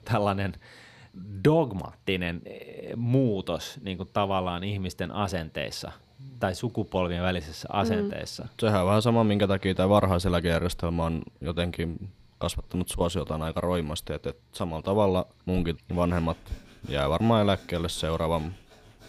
tällainen dogmaattinen muutos niin kuin tavallaan ihmisten asenteissa mm. tai sukupolvien välisessä asenteessa. Mm. Sehän on vähän sama, minkä takia tämä varhaiseläkejärjestelmä on jotenkin kasvattanut suosiotaan aika roimasti. Että, että samalla tavalla munkin vanhemmat jää varmaan eläkkeelle seuraavan